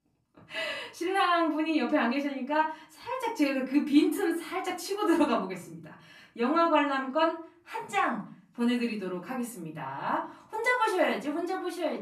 신랑분이 옆에 안 계시니까 살짝 제가 그빈틈 살짝 치고 들어가 보겠습니다. 영화 관람권 한 장. 보내 드리도록 하겠습니다. 혼자 보셔야지 혼자